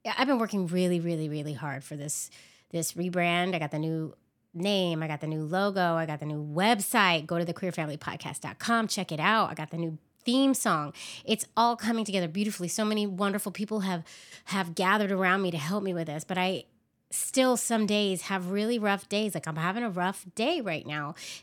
been working really, really, really hard for this this rebrand. I got the new name. I got the new logo. I got the new website. Go to thequeerfamilypodcast.com. Check it out. I got the new theme song. It's all coming together beautifully. So many wonderful people have have gathered around me to help me with this. But I still some days have really rough days. Like I'm having a rough day right now